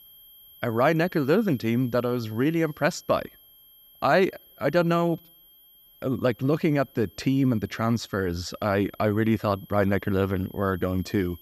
A Ryan Necker Levin team that I was really impressed by. I I don't know, like looking at the team and the transfers, I, I really thought Ryan Necker Levin were going to